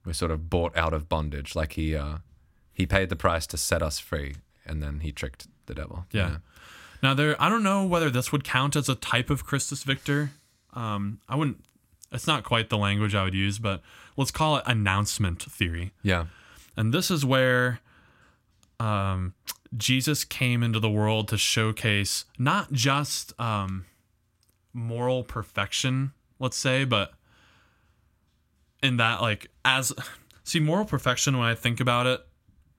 Um, we're sort of bought out of bondage. Like he, uh, he paid the price to set us free, and then he tricked the devil. Yeah. yeah. Now there, I don't know whether this would count as a type of Christus Victor. Um, I wouldn't. It's not quite the language I would use, but let's call it announcement theory. Yeah. And this is where. Um, Jesus came into the world to showcase not just um, moral perfection, let's say, but in that like as see moral perfection. When I think about it,